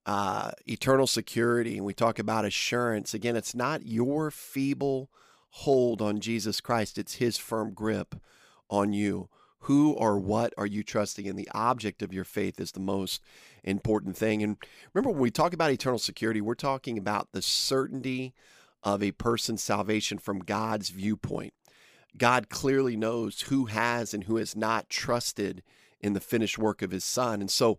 Uh, eternal security, and we talk about assurance. Again, it's not your feeble hold on Jesus Christ, it's his firm grip on you. Who or what are you trusting in? The object of your faith is the most important thing. And remember, when we talk about eternal security, we're talking about the certainty of a person's salvation from God's viewpoint. God clearly knows who has and who has not trusted. In the finished work of His Son, and so